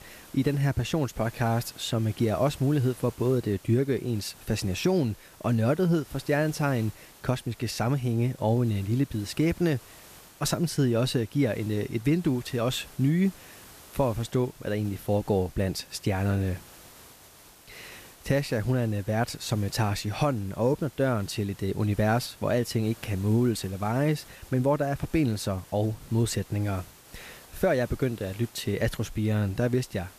i den her passionspodcast, som giver os mulighed for både at dyrke ens fascination og nørdethed for stjernetegn, kosmiske sammenhænge og en lille bid skæbne. Og samtidig også giver et vindue til os nye for at forstå, hvad der egentlig foregår blandt stjernerne. Tasha, hun er en vært, som tager sig i hånden og åbner døren til et univers, hvor alting ikke kan måles eller vejes, men hvor der er forbindelser og modsætninger. Før jeg begyndte at lytte til Astrospiren, der vidste jeg